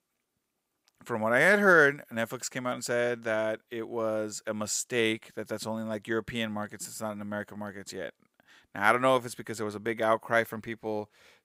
from what i had heard netflix came out and said that it was a mistake that that's only in like european markets it's not in american markets yet I don't know if it's because there was a big outcry from people